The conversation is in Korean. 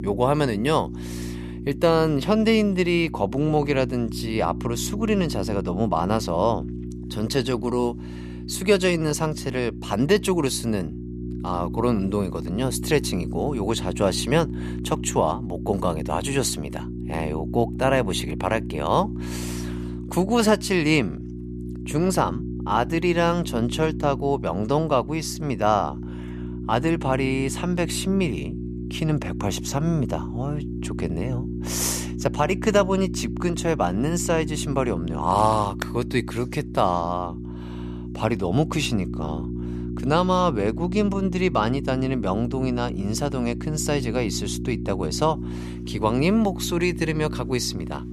요거 하면은요. 일단, 현대인들이 거북목이라든지 앞으로 숙으리는 자세가 너무 많아서 전체적으로 숙여져 있는 상체를 반대쪽으로 쓰는 아, 그런 운동이거든요. 스트레칭이고. 요거 자주 하시면 척추와 목 건강에도 아주 좋습니다. 예, 요거 꼭 따라 해보시길 바랄게요. 9947님, 중3. 아들이랑 전철 타고 명동 가고 있습니다. 아들 발이 310mm. 키는 183입니다. 어 좋겠네요. 자, 발이 크다 보니 집 근처에 맞는 사이즈 신발이 없네요. 아, 그것도 그렇겠다. 발이 너무 크시니까. 그나마 외국인 분들이 많이 다니는 명동이나 인사동에 큰 사이즈가 있을 수도 있다고 해서 기광님 목소리 들으며 가고 있습니다.